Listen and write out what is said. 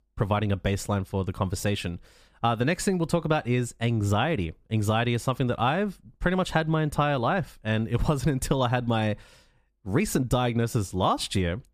Providing a baseline for the conversation. Uh, the next thing we'll talk about is anxiety. Anxiety is something that I've pretty much had my entire life, and it wasn't until I had my recent diagnosis last year